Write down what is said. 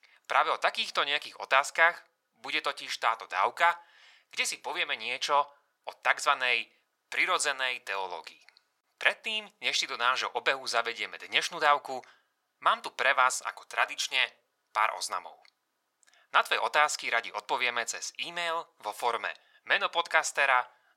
Práve o takýchto nejakých otázkach bude totiž táto dávka, kde si povieme niečo o tzv. prirodzenej teológii. Predtým, než si do nášho obehu zavedieme dnešnú dávku, mám tu pre vás ako tradične pár oznamov. Na tvoje otázky radi odpovieme cez e-mail vo forme meno